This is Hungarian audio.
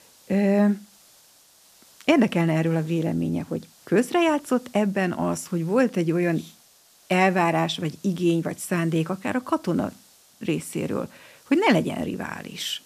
Érdekelne erről a véleménye, hogy közrejátszott ebben az, hogy volt egy olyan elvárás, vagy igény, vagy szándék akár a katona részéről, hogy ne legyen rivális,